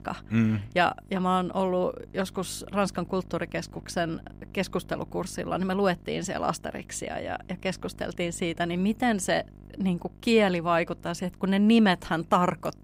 Mm. Ja, ja mä oon ollut joskus Ranskan kulttuurikeskuksen keskustelukurssilla, niin me luettiin siellä Asterixia ja, ja keskusteltiin siitä, niin miten se niin kieli vaikuttaa siihen, että kun ne nimethän